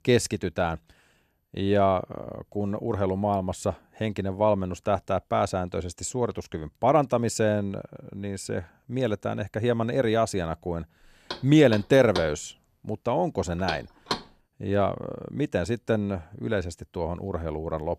keskitytään. Ja kun urheilumaailmassa henkinen valmennus tähtää pääsääntöisesti suorituskyvyn parantamiseen, niin se mielletään ehkä hieman eri asiana kuin mielenterveys. Mutta onko se näin? Ja miten sitten yleisesti tuohon urheiluuran